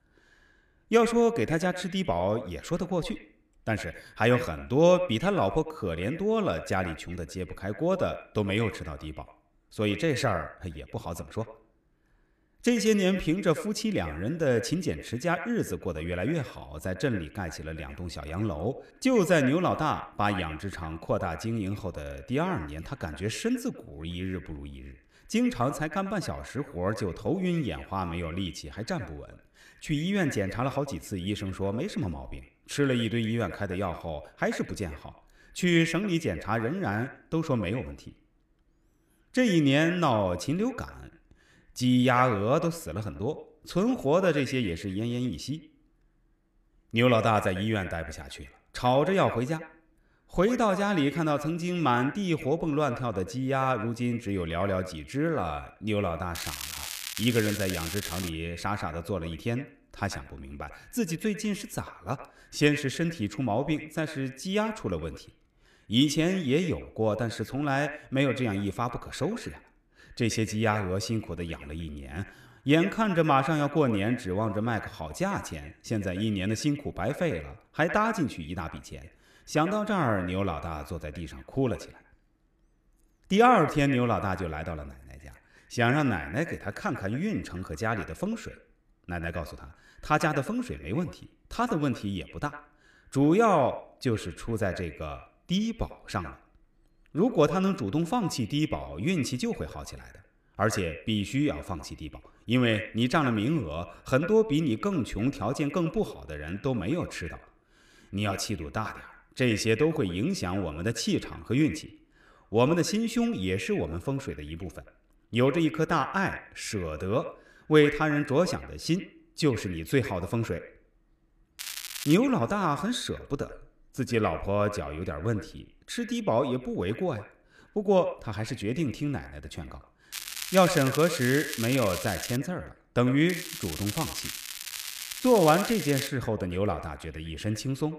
。要说给他家吃低保也说得过去，但是还有很多比他老婆可怜多了，家里穷得揭不开锅的都没有吃到低保，所以这事儿也不好怎么说。这些年，凭着夫妻两人的勤俭持家，日子过得越来越好，在镇里盖起了两栋小洋楼。就在牛老大把养殖场扩大经营后的第二年，他感觉身子骨一日不如一日，经常才干半小时活就头晕眼花，没有力气，还站不稳。去医院检查了好几次，医生说没什么毛病，吃了一堆医院开的药后还是不见好。去省里检查，仍然都说没有问题。这一年闹禽流感。鸡鸭鹅都死了很多，存活的这些也是奄奄一息。牛老大在医院待不下去了，吵着要回家。回到家里，看到曾经满地活蹦乱跳的鸡鸭，如今只有寥寥几只了。牛老大傻了，一个人在养殖场里傻傻的坐了一天，他想不明白自己最近是咋了。先是身体出毛病，再是鸡鸭出了问题，以前也有过，但是从来没有这样一发不可收拾呀、啊。这些鸡、鸭、鹅辛苦的养了一年，眼看着马上要过年，指望着卖个好价钱。现在一年的辛苦白费了，还搭进去一大笔钱。想到这儿，牛老大坐在地上哭了起来。第二天，牛老大就来到了奶奶家，想让奶奶给他看看运程和家里的风水。奶奶告诉他，他家的风水没问题，他的问题也不大，主要就是出在这个低保上了。如果他能主动放弃低保，运气就会好起来的。而且必须要放弃低保，因为你占了名额，很多比你更穷、条件更不好的人都没有吃到。你要气度大点儿，这些都会影响我们的气场和运气。我们的心胸也是我们风水的一部分。有着一颗大爱、舍得为他人着想的心，就是你最好的风水。牛老大很舍不得自己老婆脚有点问题。吃低保也不为过呀，不过他还是决定听奶奶的劝告，要审核时没有再签字了，等于主动放弃。做完这件事后的牛老大觉得一身轻松